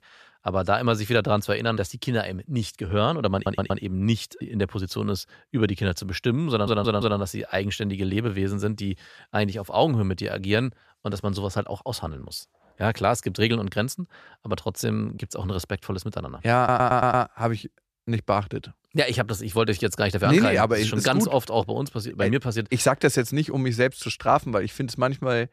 Aber da immer sich wieder daran zu erinnern, dass die Kinder eben nicht gehören oder man eben nicht in der Position ist, über die Kinder zu bestimmen, sondern dass sie eigenständige Lebewesen sind, die eigentlich auf Augenhöhe mit dir agieren und dass man sowas halt auch aushandeln muss. Ja, klar, es gibt Regeln und Grenzen, aber trotzdem gibt es auch ein respektvolles Miteinander. Ja, habe ich nicht beachtet. Ja, ich habe das. Ich wollte dich jetzt gar nicht dafür nee, nee, aber Das ist schon ist ganz gut. oft auch bei, uns, bei mir passiert. Ich, ich sage das jetzt nicht, um mich selbst zu strafen, weil ich finde es manchmal